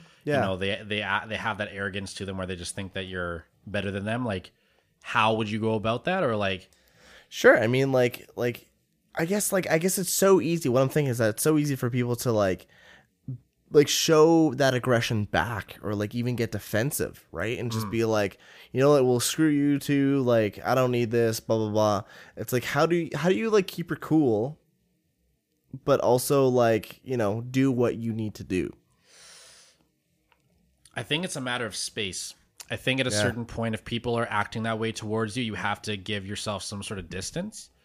yeah. you know they they they have that arrogance to them where they just think that you're better than them like how would you go about that or like sure. I mean like like I guess like I guess it's so easy. What I'm thinking is that it's so easy for people to like like, show that aggression back or, like, even get defensive, right? And just mm. be like, you know, it will screw you too. Like, I don't need this, blah, blah, blah. It's like, how do you, how do you, like, keep her cool, but also, like, you know, do what you need to do? I think it's a matter of space. I think at a yeah. certain point, if people are acting that way towards you, you have to give yourself some sort of distance.